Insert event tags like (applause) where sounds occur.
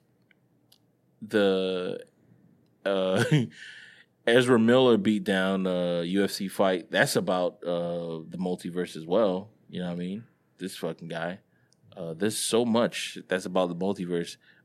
uh, the uh, (laughs) Ezra Miller beat down UFC fight. That's about uh, the multiverse as well. You know what I mean? This fucking guy. Uh, there's so much that's about the multiverse,